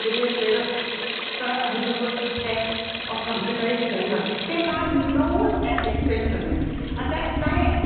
den her fætter, før hun kan få sit pas og komme tilbage til Danmark. Det er bare nogle af eksemplerne. Og der, der er,